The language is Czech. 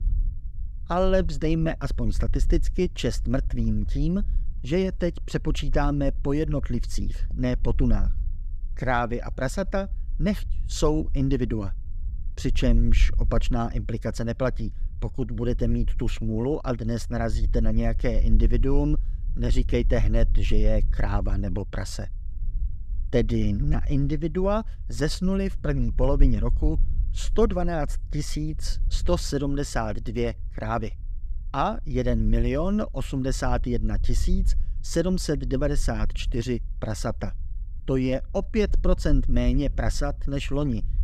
Ale vzdejme aspoň statisticky čest mrtvým tím, že je teď přepočítáme po jednotlivcích, ne po tunách. Krávy a prasata nechť jsou individua. Přičemž opačná implikace neplatí, pokud budete mít tu smůlu a dnes narazíte na nějaké individuum, neříkejte hned, že je kráva nebo prase. Tedy na individua zesnuli v první polovině roku 112 172 krávy a 1 81 794 prasata. To je o 5% méně prasat než v loni,